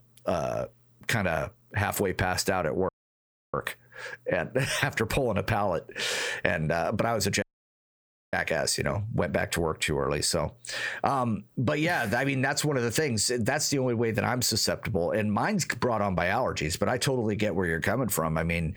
kind of halfway passed out at work. And after pulling a pallet, and uh, but I was a jackass, you know, went back to work too early. So, um, but yeah, I mean, that's one of the things that's the only way that I'm susceptible, and mine's brought on by allergies, but I totally get where you're coming from. I mean,